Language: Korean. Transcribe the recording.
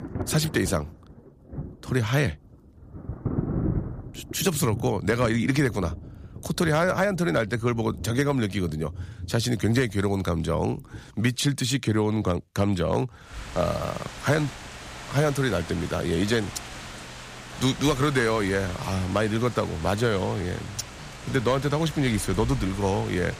40대 이상. 털이 하얘. 추접스럽고 내가 이렇게 됐구나. 코털이 하얀, 하얀 털이 날때 그걸 보고 자괴감을 느끼거든요. 자신이 굉장히 괴로운 감정, 미칠 듯이 괴로운 감, 감정, 아 하얀, 하얀 털이 날 때입니다. 예, 이젠 누, 가 그러대요. 예, 아, 많이 늙었다고. 맞아요. 예. 근데 너한테도 하고 싶은 얘기 있어요. 너도 늙어. 예.